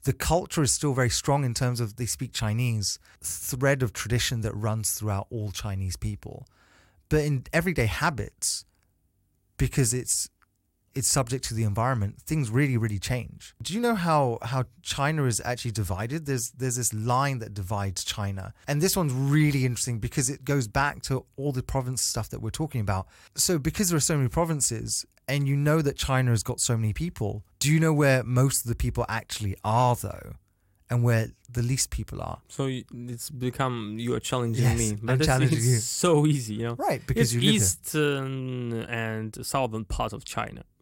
the culture is still very strong in terms of they speak Chinese, thread of tradition that runs throughout all Chinese people. But in everyday habits, because it's it's subject to the environment, things really, really change. Do you know how, how China is actually divided? There's there's this line that divides China. And this one's really interesting because it goes back to all the province stuff that we're talking about. So, because there are so many provinces and you know that China has got so many people, do you know where most of the people actually are, though, and where the least people are? So, it's become you're challenging yes, me. I'm but challenging it's you. It's so easy, you know. Right, because it's you eastern um, and southern part of China